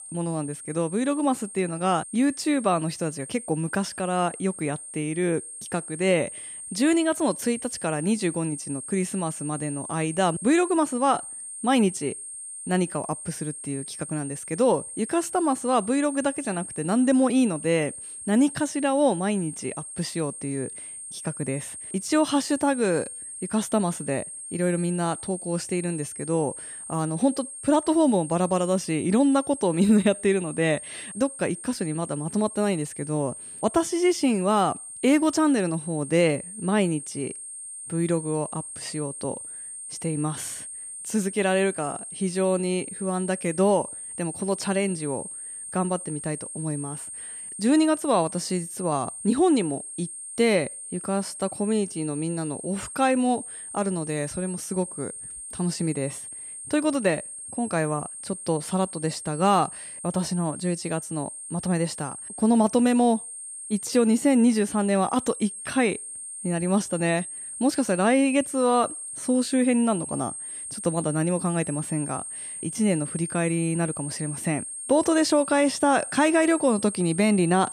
ものなんですけど Vlogmas っていうのが YouTuber の人たちが結構昔からよくやっている企画で12月の1日から25日のクリスマスまでの間 Vlogmas は毎日何かをアップするっていう企画なんですけどユカスタマスは Vlog だけじゃなくて何でもいいので何かしらを毎日アップしようっていう企画です一応ハッシュタグユカスタマスでいろいろみんな投稿しているんですけど、あの、本当プラットフォームもバラバラだし、いろんなことをみんなやっているので、どっか一箇所にまだまとまってないんですけど、私自身は英語チャンネルの方で毎日 Vlog をアップしようとしています。続けられるか非常に不安だけど、でもこのチャレンジを頑張ってみたいと思います。12月は私実は日本にも行って、で、床下コミュニティのみんなのオフ会もあるので、それもすごく楽しみです。ということで、今回はちょっとさらっとでしたが、私の11月のまとめでした。このまとめも、一応2023年はあと1回になりましたね。もしかしたら来月は総集編になるのかなちょっとまだ何も考えてませんが、1年の振り返りになるかもしれません。冒頭で紹介した海外旅行の時に便利な